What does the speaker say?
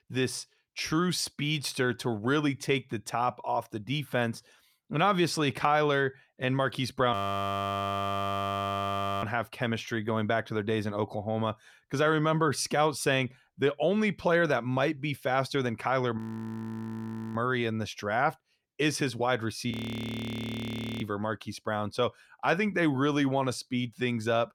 this true speedster to really take the top off the defense. And obviously, Kyler and Marquise Brown have chemistry going back to their days in Oklahoma. Because I remember scouts saying the only player that might be faster than Kyler Murray in this draft is his wide receiver, Marquise Brown. So I think they really want to speed things up.